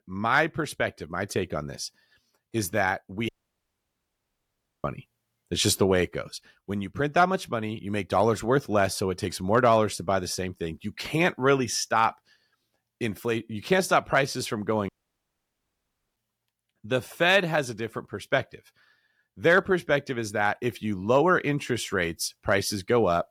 My perspective, my take on this, is that we money. It's just the way it goes. When you print that much money, you make dollars worth less, so it takes more dollars to buy the same thing. You can't really stop inflation, you can't stop prices from going The Fed has a different perspective. Their perspective is that if you lower interest rates, prices go up.